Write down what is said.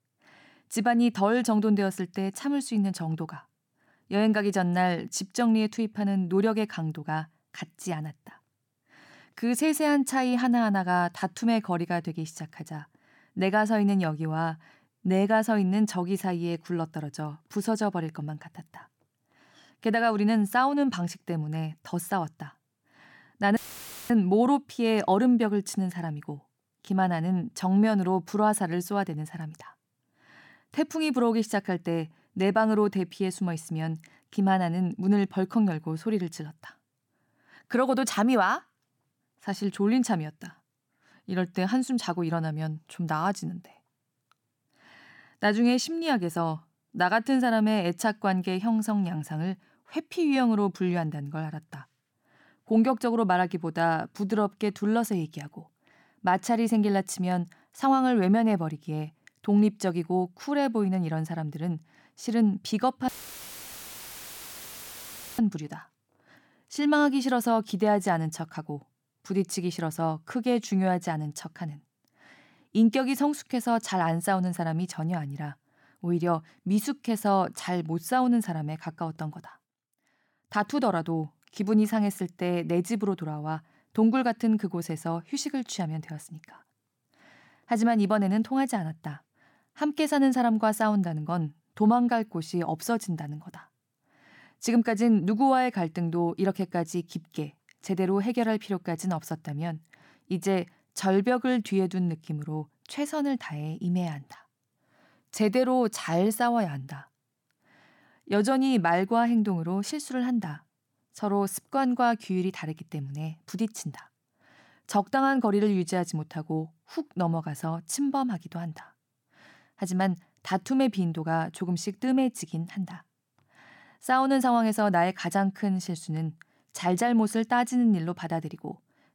집안이 덜 정돈되었을 때 참을 수 있는 정도가 여행 가기 전날 집 정리에 투입하는 노력의 강도가 같지 않았다. 그 세세한 차이 하나하나가 다툼의 거리가 되기 시작하자 내가 서 있는 여기와 내가 서 있는 저기 사이에 굴러떨어져 부서져버릴 것만 같았다. 게다가 우리는 싸우는 방식 때문에 더 싸웠다. 나는 모로 피해 얼음벽을 치는 사람이고 김하나는 정면으로 불화살을 쏘아대는 사람이다. 태풍이 불어오기 시작할 때내 방으로 대피해 숨어있으면 김하나는 문을 벌컥 열고 소리를 질렀다. 그러고도 잠이 와? 사실 졸린 참이었다. 이럴 때 한숨 자고 일어나면 좀 나아지는데. 나중에 심리학에서 나 같은 사람의 애착관계 형성 양상을 회피 유형으로 분류한다는 걸 알았다. 공격적으로 말하기보다 부드럽게 둘러서 얘기하고 마찰이 생길라 치면 상황을 외면해버리기에 독립적이고 쿨해 보이는 이런 사람들은 실은 비겁한 부류다. 실망하기 싫어서 기대하지 않은 척하고 부딪히기 싫어서 크게 중요하지 않은 척하는 인격이 성숙해서 잘안 싸우는 사람이 전혀 아니라 오히려 미숙해서 잘못 싸우는 사람에 가까웠던 거다. 다투더라도 기분이 상했을 때내 집으로 돌아와 동굴 같은 그곳에서 휴식을 취하면 되었으니까. 하지만 이번에는 통하지 않았다. 함께 사는 사람과 싸운다는 건 도망갈 곳이 없어진다는 거다. 지금까지 누구와의 갈등도 이렇게까지 깊게 제대로 해결할 필요까지는 없었다면 이제 절벽을 뒤에 둔 느낌으로 최선을 다해 임해야 한다. 제대로 잘 싸워야 한다. 여전히 말과 행동으로 실수를 한다. 서로 습관과 규율이 다르기 때문에 부딪친다. 적당한 거리를 유지하지 못하고 훅 넘어가서 침범하기도 한다. 하지만 다툼의 빈도가 조금씩 뜸해지긴 한다. 싸우는 상황에서 나의 가장 큰 실수는 잘잘못을 따지는 일로 받아들이고